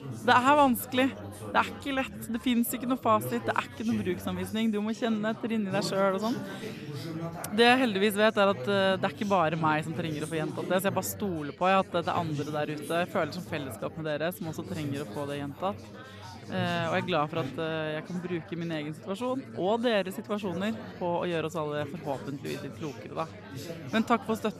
Det er vanskelig! Det er ikke lett! Det fins ikke noe fasit! Det er ikke noe bruksanvisning! Du må kjenne etter inni deg sjøl og sånn! Det jeg heldigvis vet, er at det er ikke bare meg som trenger å få gjentatt det. Så jeg bare stoler på at det andre der ute jeg føler det som fellesskap med dere, som også trenger å få det gjentatt. Og jeg er glad for at jeg kan bruke min egen situasjon, og deres situasjoner, på å gjøre oss alle forhåpentligvis litt klokere, da. Men takk for